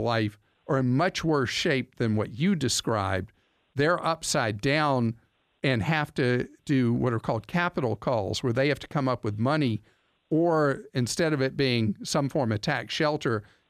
life are in much worse shape than what you described, they're upside down and have to do what are called capital calls where they have to come up with money or instead of it being some form of tax shelter